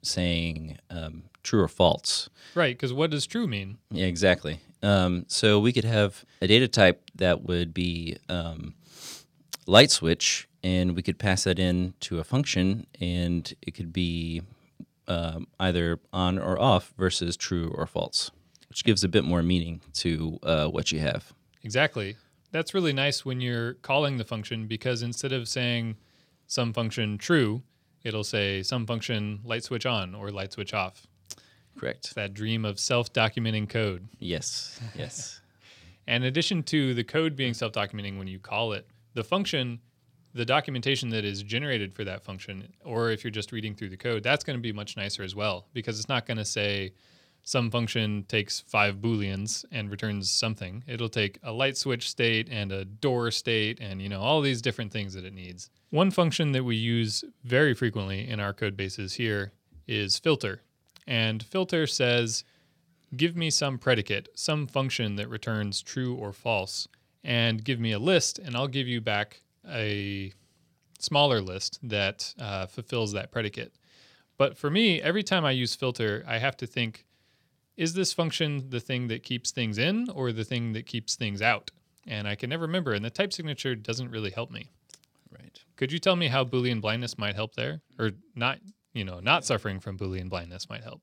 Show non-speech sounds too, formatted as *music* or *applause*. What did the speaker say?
saying um, true or false. right, because what does true mean? Yeah, exactly. Um, so we could have a data type that would be um, light switch, and we could pass that in to a function and it could be um, either on or off versus true or false, which gives a bit more meaning to uh, what you have. Exactly. That's really nice when you're calling the function because instead of saying some function true, it'll say some function light switch on or light switch off. Correct. That dream of self-documenting code. Yes. Yes. *laughs* yes. And in addition to the code being self-documenting when you call it, the function, the documentation that is generated for that function, or if you're just reading through the code, that's going to be much nicer as well, because it's not going to say some function takes five booleans and returns something it'll take a light switch state and a door state and you know all these different things that it needs one function that we use very frequently in our code bases here is filter and filter says give me some predicate some function that returns true or false and give me a list and i'll give you back a smaller list that uh, fulfills that predicate but for me every time i use filter i have to think is this function the thing that keeps things in, or the thing that keeps things out? And I can never remember. And the type signature doesn't really help me. Right. Could you tell me how boolean blindness might help there, or not? You know, not suffering from boolean blindness might help.